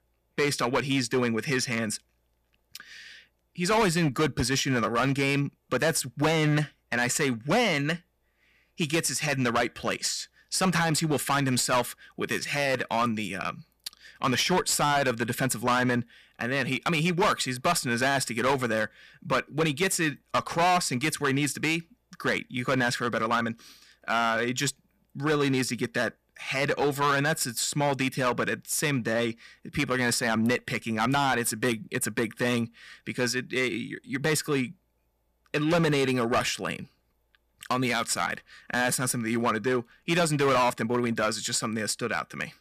based on what he's doing with his hands. He's always in good position in the run game, but that's when, and I say when, he gets his head in the right place. Sometimes he will find himself with his head on the um, on the short side of the defensive lineman. And then he, I mean, he works. He's busting his ass to get over there. But when he gets it across and gets where he needs to be, great. You couldn't ask for a better lineman. Uh, he just really needs to get that head over, and that's a small detail. But at the same day, people are gonna say I'm nitpicking. I'm not. It's a big. It's a big thing because it, it you're basically eliminating a rush lane on the outside, and that's not something that you want to do. He doesn't do it often. but what he does. It's just something that stood out to me.